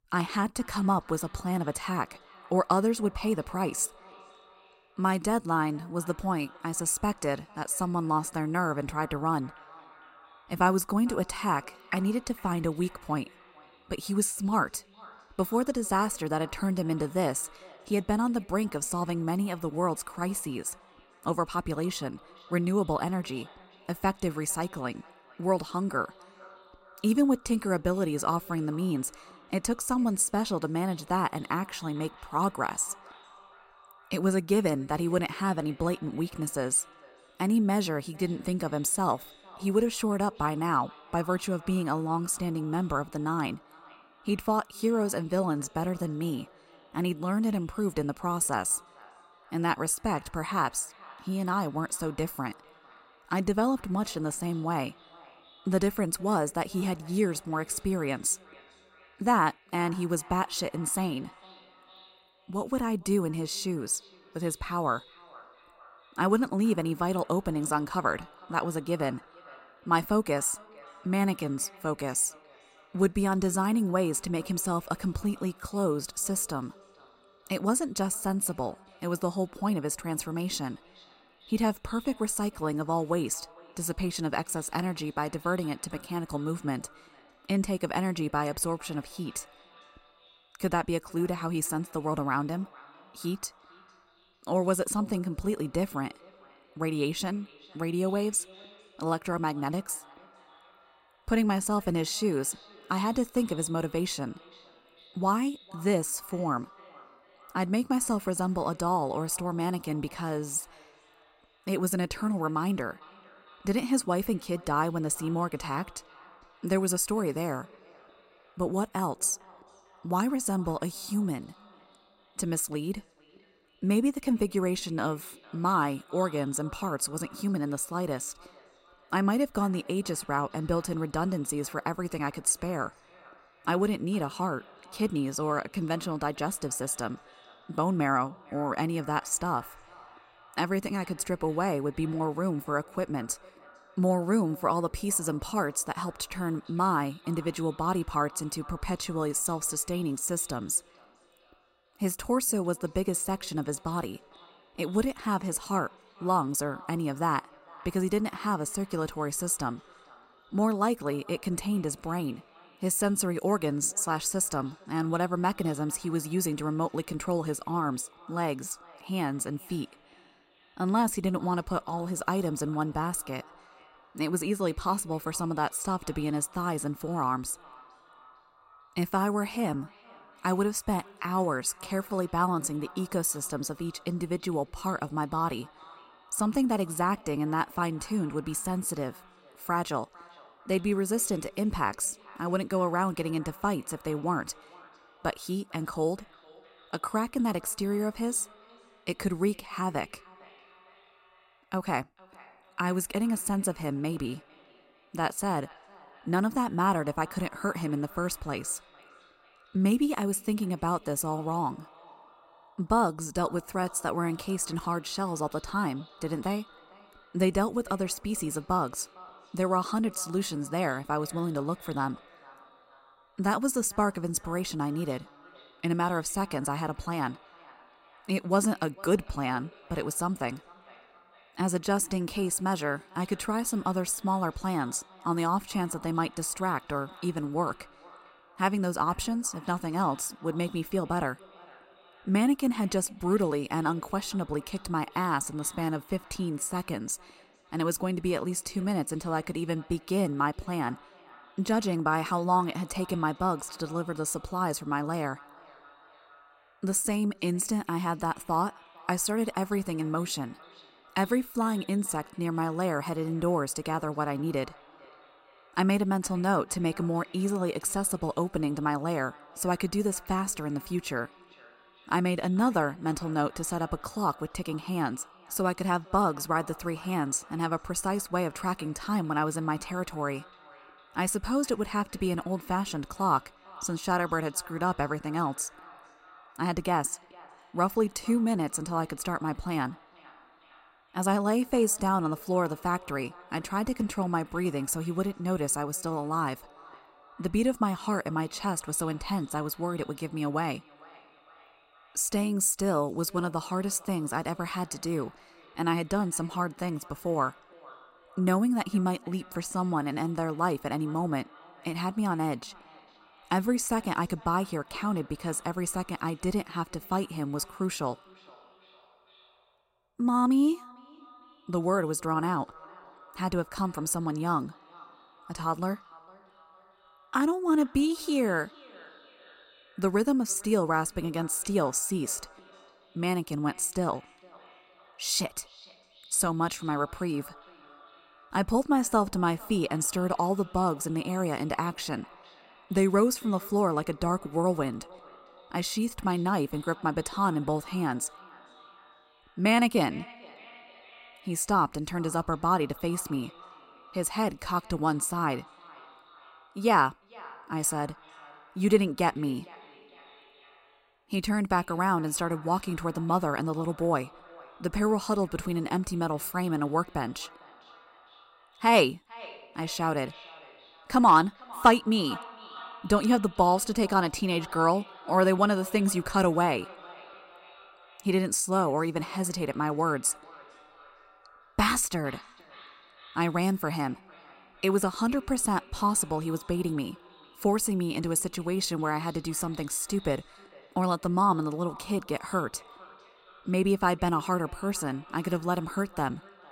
I had to come up with a plan of attack, or others would pay the price. My deadline was the point I suspected that someone lost their nerve and tried to run. If I was going to attack, I needed to find a weak point. But he was smart. Before the disaster that had turned him into this, he had been on the brink of solving many of the world's crises overpopulation, renewable energy, effective recycling, world hunger. Even with tinker abilities offering the means, it took someone special to manage that and actually make progress. It was a given that he wouldn't have any blatant weaknesses. Any measure he didn't think of himself. He would have shored up by now, by virtue of being a long standing member of the Nine. He'd fought heroes and villains better than me, and he'd learned and improved in the process. In that respect, perhaps, he and I weren't so different. I'd developed much in the same way. The difference was that he had years more experience. That, and he was batshit insane. What would I do in his shoes, with his power? I wouldn't leave any vital openings uncovered, that was a given my focus mannequin's focus would be on designing ways to make himself a completely closed system. it wasn't just sensible, it was the whole point of his transformation. he'd have perfect recycling of all waste, dissipation of excess energy by diverting it to mechanical movement, intake of energy by absorption of heat. could that be a clue to how he sensed the world around him? heat? or was it something completely different? radiation? radio waves? Electromagnetics? Putting myself in his shoes, I had to think of his motivation. Why this form? I'd make myself resemble a doll or a store mannequin because. it was an eternal reminder. Didn't his wife and kid die when the Seamorg attacked? There was a story there. But what else? Why resemble a human? To mislead? Maybe the configuration of my organs and parts wasn't human in the slightest. I might have gone the Aegis route and built in redundancies for everything I could spare. I wouldn't need a heart, kidneys, or a conventional digestive system, bone marrow, or any of that stuff. Everything I could strip away would be more room for equipment, more room for all the pieces and parts that helped turn my individual body parts into perpetually self sustaining systems. His torso was the biggest section of his body. It wouldn't have his heart, lungs, or any of that because he didn't have a circulatory system more likely it contained his brain his sensory organs slash system and whatever mechanisms he was using to remotely control his arms legs hands and feet unless he didn't want to put all his items in one basket it was easily possible for some of that stuff to be in his thighs and forearms if i were him i would have spent hours carefully balancing the ecosystems of each individual part of my body Something that exacting and that fine tuned would be sensitive, fragile. They'd be resistant to impacts. I wouldn't go around getting into fights if they weren't. But heat and cold? A crack in that exterior of his? It could wreak havoc. Okay. I was getting a sense of him, maybe. That said, none of that mattered if I couldn't hurt him in the first place. Maybe I was thinking about this all wrong. Bugs dealt with threats that were encased in hard shells all the time, didn't they? They dealt with other species of bugs. There were a hundred solutions there if I was willing to look for them. That was the spark of inspiration I needed. In a matter of seconds, I had a plan. It wasn't a good plan, but it was something. As a just in case measure, I could try some other smaller plans, on the off chance that they might distract or even work. Having those options, if nothing else, would make me feel better. Mannequin had just brutally and unquestionably kicked my ass in the span of fifteen seconds, and it was going to be at least two minutes until I could even begin my plan, judging by how long it had taken my bugs to deliver the supplies for my lair. The same instant I had that thought, I started everything in motion. Every flying insect near my lair headed indoors to gather what I needed. I made a mental note to make a more easily accessible opening to my lair, so I could do this faster in the future. I made another mental note to set up a clock with ticking hands, so I could have bugs ride the three hands and have a precise way of tracking time when I was in my territory. I supposed it would have to be an old fashioned clock, since Shatterbird had screwed up everything else. I had to guess roughly two minutes until I could start my plan. As I lay face down on the floor of the factory, I tried to control my breathing so he wouldn't notice I was still alive. The beat of my heart in my chest was so intense I was worried it would give me away. Staying still was one of the hardest things I'd ever had to do, and I had done some hard things before. Knowing that he might leap for someone and end their life at any moment, it had me on edge. Every second I could buy here counted because every second I didn't have to fight him was crucial. Mommy? The word was drawn out. It had to have come from someone young. A toddler? I don't want to be here. The rhythm of steel rasping against steel ceased. Mannequin went still. Shit. So much for my reprieve. I pulled myself to my feet and stirred all the bugs in the area into action. They rose from the floor like a dark whirlwind. I sheathed my knife and gripped my baton in both hands. Mannequin! He stopped and turned his upper body to face me, his head cocked to one side. Yeah, I said. You didn't get me he turned back around and started walking toward the mother and the little boy the pair were huddled between an empty metal frame and a workbench hey i shouted come on fight me don't you have the balls to take on a teenage girl or are they one of the things you cut away. he didn't slow or even hesitate at my words bastard i ran for him it was a hundred percent possible he was baiting me forcing me into a situation where i had to do something stupid. Or let the mom and the little kid get hurt. Maybe if I'd been a harder person, I could have let him hurt them,